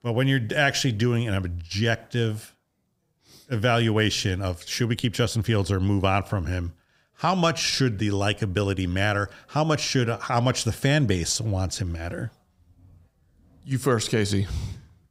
but when you're actually doing an objective evaluation of should we keep justin fields or move on from him how much should the likability matter how much should uh, how much the fan base wants him matter you first casey